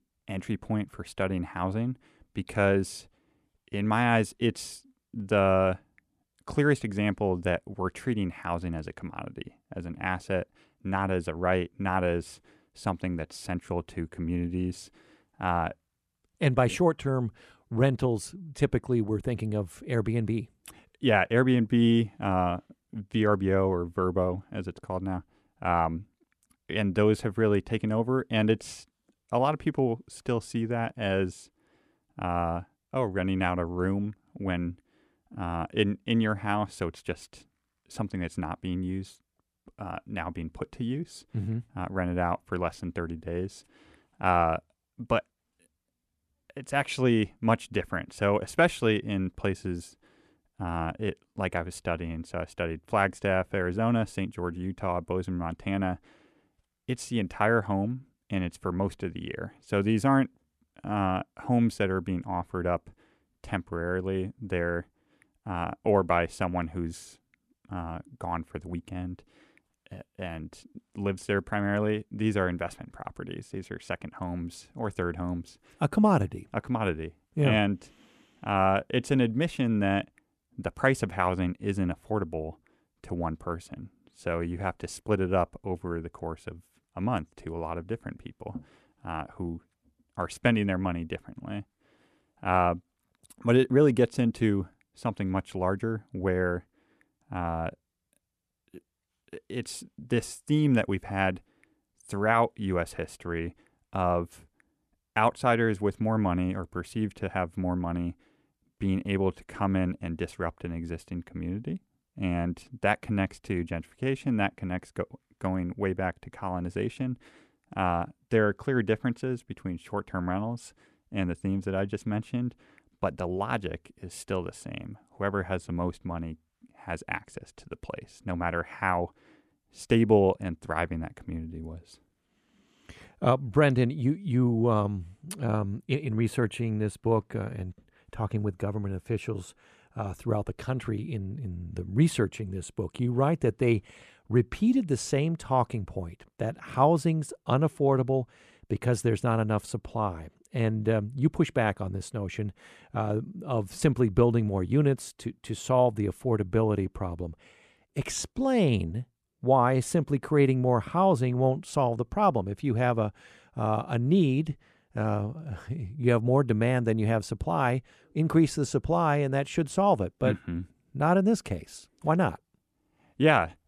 entry point for studying housing because in my eyes it's the clearest example that we're treating housing as a commodity as an asset, not as a right not as. Something that's central to communities, uh, and by short-term rentals, typically we're thinking of Airbnb. Yeah, Airbnb, uh, VRBO or Verbo as it's called now, um, and those have really taken over. And it's a lot of people still see that as uh, oh, running out of room when uh, in in your house, so it's just something that's not being used. Uh, now being put to use, mm-hmm. uh, rented out for less than 30 days, uh, but it's actually much different. So, especially in places uh, it like I was studying, so I studied Flagstaff, Arizona, St. George, Utah, Bozeman, Montana. It's the entire home, and it's for most of the year. So these aren't uh, homes that are being offered up temporarily there uh, or by someone who's uh, gone for the weekend. And lives there primarily. These are investment properties. These are second homes or third homes. A commodity. A commodity. Yeah. And uh, it's an admission that the price of housing isn't affordable to one person. So you have to split it up over the course of a month to a lot of different people uh, who are spending their money differently. Uh, but it really gets into something much larger where. Uh, it's this theme that we've had throughout U.S. history of outsiders with more money or perceived to have more money being able to come in and disrupt an existing community. And that connects to gentrification. That connects go- going way back to colonization. Uh, there are clear differences between short term rentals and the themes that I just mentioned, but the logic is still the same. Whoever has the most money has access to the place no matter how stable and thriving that community was. Uh, Brendan, you, you um, um, in, in researching this book uh, and talking with government officials uh, throughout the country in, in the researching this book, you write that they repeated the same talking point that housing's unaffordable because there's not enough supply. And um, you push back on this notion uh, of simply building more units to, to solve the affordability problem. Explain why simply creating more housing won't solve the problem. If you have a uh, a need, uh, you have more demand than you have supply, increase the supply and that should solve it. but mm-hmm. not in this case. Why not? Yeah, uh,